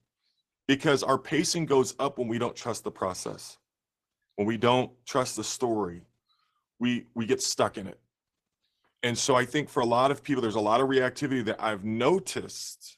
because our pacing goes up when we don't trust the process, when we don't trust the story, we we get stuck in it. And so I think for a lot of people, there's a lot of reactivity that I've noticed